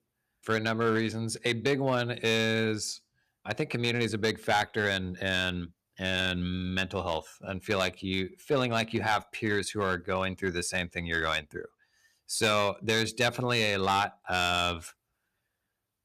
for a number of reasons. A big one is I think community is a big factor in and. and and mental health and feel like you feeling like you have peers who are going through the same thing you're going through. So there's definitely a lot of